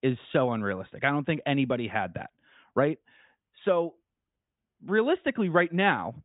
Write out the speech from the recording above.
is so unrealistic. I don't think anybody had that, right? So, realistically, right now,